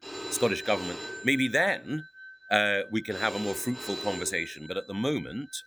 scottish government, maybe then uh, we can have a more fruitful conversation. but at the moment,